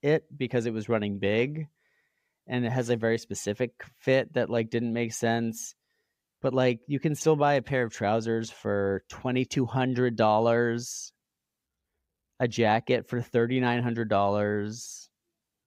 it because it was running big, and it has a very specific fit that like didn't make sense, but like you can still buy a pair of trousers for twenty two hundred dollars a jacket for